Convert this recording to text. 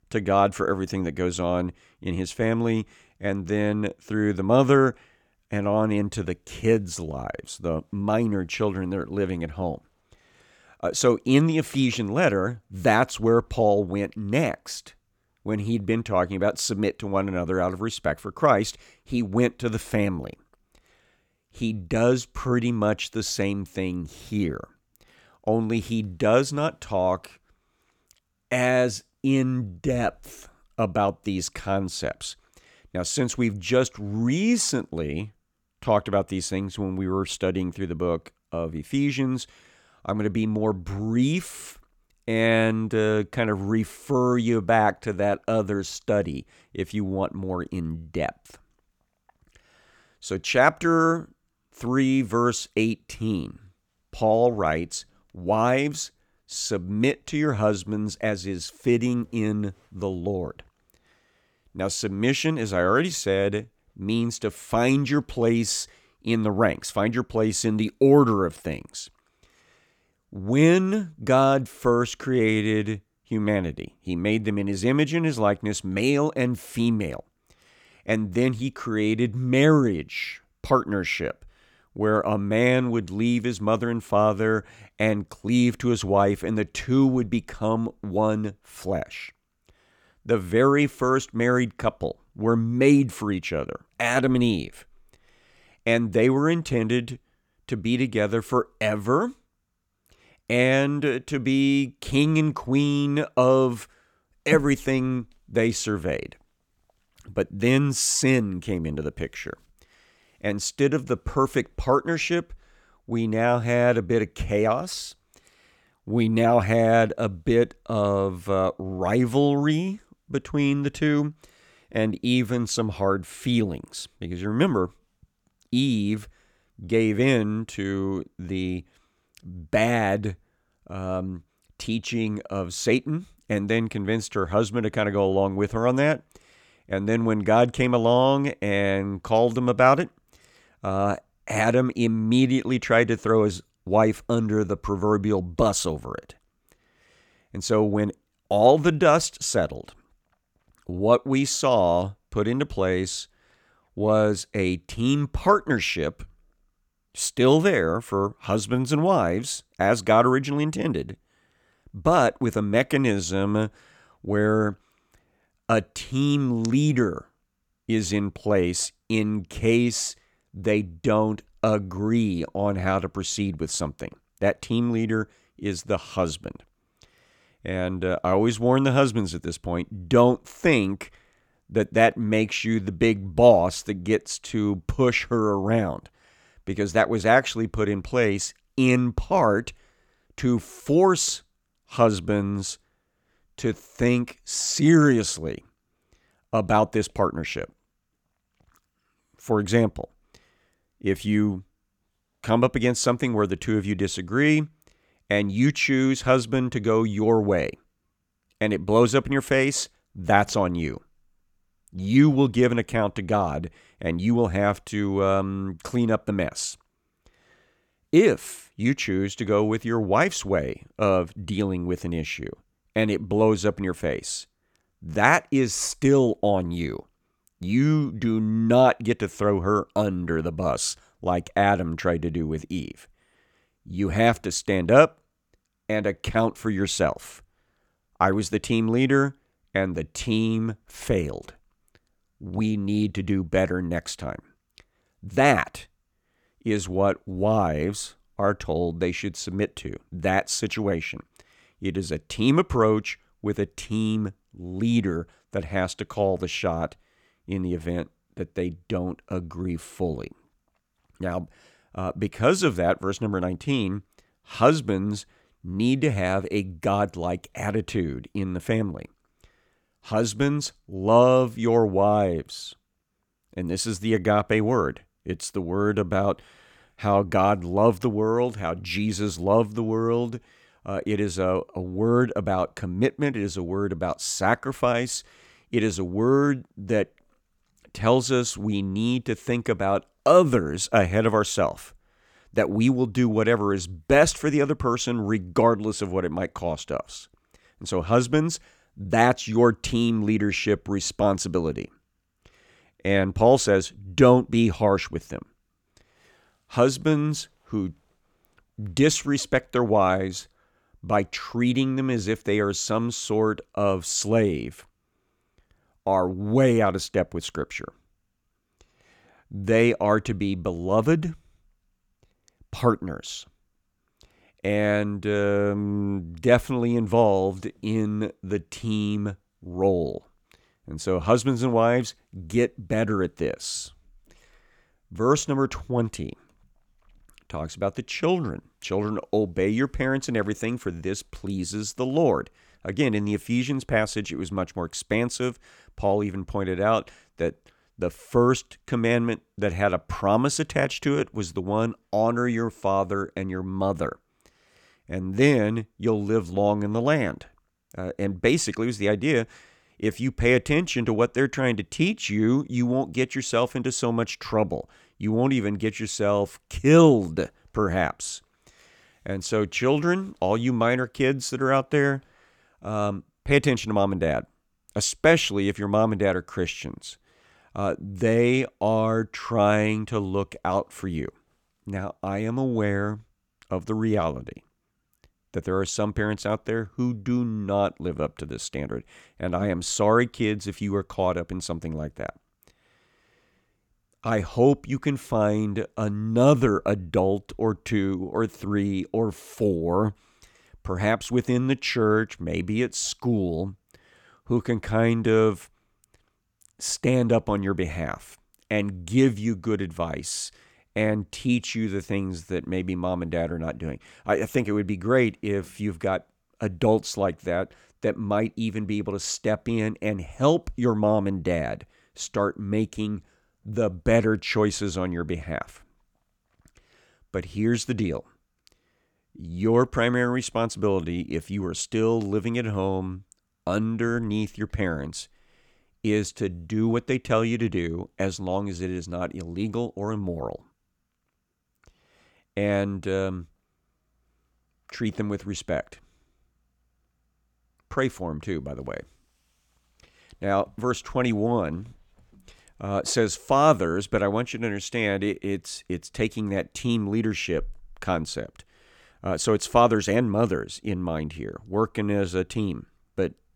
to God for everything that goes on in his family, and then through the mother. And on into the kids' lives, the minor children that are living at home. Uh, so in the Ephesian letter, that's where Paul went next when he'd been talking about submit to one another out of respect for Christ. He went to the family. He does pretty much the same thing here, only he does not talk as in depth about these concepts. Now, since we've just recently Talked about these things when we were studying through the book of Ephesians. I'm going to be more brief and uh, kind of refer you back to that other study if you want more in depth. So, chapter 3, verse 18, Paul writes, Wives, submit to your husbands as is fitting in the Lord. Now, submission, as I already said, Means to find your place in the ranks, find your place in the order of things. When God first created humanity, He made them in His image and His likeness, male and female. And then He created marriage partnership, where a man would leave his mother and father and cleave to his wife, and the two would become one flesh. The very first married couple, were made for each other, Adam and Eve. And they were intended to be together forever and to be king and queen of everything they surveyed. But then sin came into the picture. Instead of the perfect partnership, we now had a bit of chaos. We now had a bit of uh, rivalry between the two. And even some hard feelings. Because you remember, Eve gave in to the bad um, teaching of Satan and then convinced her husband to kind of go along with her on that. And then when God came along and called them about it, uh, Adam immediately tried to throw his wife under the proverbial bus over it. And so when all the dust settled, what we saw put into place was a team partnership still there for husbands and wives, as God originally intended, but with a mechanism where a team leader is in place in case they don't agree on how to proceed with something. That team leader is the husband. And uh, I always warn the husbands at this point don't think that that makes you the big boss that gets to push her around, because that was actually put in place in part to force husbands to think seriously about this partnership. For example, if you come up against something where the two of you disagree, and you choose, husband, to go your way, and it blows up in your face, that's on you. You will give an account to God and you will have to um, clean up the mess. If you choose to go with your wife's way of dealing with an issue and it blows up in your face, that is still on you. You do not get to throw her under the bus like Adam tried to do with Eve. You have to stand up and account for yourself. I was the team leader and the team failed. We need to do better next time. That is what wives are told they should submit to. That situation. It is a team approach with a team leader that has to call the shot in the event that they don't agree fully. Now, uh, because of that verse number 19 husbands need to have a godlike attitude in the family husbands love your wives and this is the agape word it's the word about how god loved the world how jesus loved the world uh, it is a, a word about commitment it is a word about sacrifice it is a word that tells us we need to think about Others ahead of ourselves, that we will do whatever is best for the other person, regardless of what it might cost us. And so, husbands, that's your team leadership responsibility. And Paul says, don't be harsh with them. Husbands who disrespect their wives by treating them as if they are some sort of slave are way out of step with scripture. They are to be beloved partners, and um, definitely involved in the team role. And so husbands and wives get better at this. Verse number twenty talks about the children. Children obey your parents and everything for this pleases the Lord. Again, in the Ephesians passage, it was much more expansive. Paul even pointed out that, the first commandment that had a promise attached to it was the one honor your father and your mother. And then you'll live long in the land. Uh, and basically, it was the idea if you pay attention to what they're trying to teach you, you won't get yourself into so much trouble. You won't even get yourself killed, perhaps. And so, children, all you minor kids that are out there, um, pay attention to mom and dad, especially if your mom and dad are Christians. Uh, they are trying to look out for you. Now, I am aware of the reality that there are some parents out there who do not live up to this standard. And I am sorry, kids, if you are caught up in something like that. I hope you can find another adult or two or three or four, perhaps within the church, maybe at school, who can kind of. Stand up on your behalf and give you good advice and teach you the things that maybe mom and dad are not doing. I think it would be great if you've got adults like that that might even be able to step in and help your mom and dad start making the better choices on your behalf. But here's the deal your primary responsibility, if you are still living at home underneath your parents, is to do what they tell you to do, as long as it is not illegal or immoral, and um, treat them with respect. Pray for them too, by the way. Now, verse twenty-one uh, says "fathers," but I want you to understand it, it's it's taking that team leadership concept. Uh, so it's fathers and mothers in mind here, working as a team, but